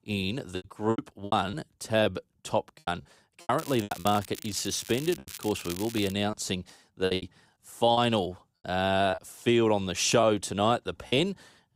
in the Group 1 Tab Top Gun. Currently, that market is suspended. Of course, we will be announcing the final uh, field on the show tonight, the pen.